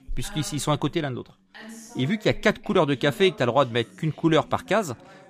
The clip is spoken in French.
puisqu'ils ils sont à côté l'un de l'autre. Et vu qu'il y a quatre couleurs de café et que tu as le droit de mettre qu'une couleur par case,